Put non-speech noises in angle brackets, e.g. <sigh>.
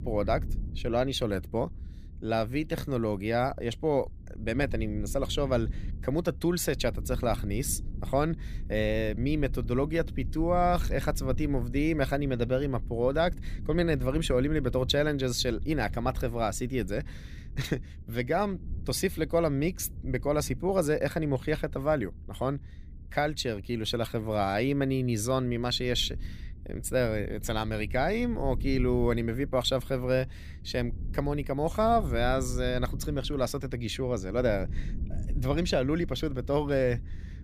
פרודקט שלא אני שולט פה. להביא טכנולוגיה יש פה באמת אני מנסה לחשוב על כמות הטול סט שאתה צריך להכניס נכון? Uh, ממתודולוגיית פיתוח איך הצוותים עובדים איך אני מדבר עם הפרודקט כל מיני דברים שעולים לי בתור צ'אלנג'ס של הנה הקמת חברה עשיתי את זה. <laughs> וגם תוסיף לכל המיקס בכל הסיפור הזה איך אני מוכיח את הvalue נכון? קלצ'ר כאילו של החברה האם אני ניזון ממה שיש אצל האמריקאים או כאילו אני מביא פה עכשיו חבר'ה שהם כמוני כמוך ואז אנחנו צריכים איכשהו לעשות את הגישור הזה לא יודע דברים שעלו לי פשוט בתור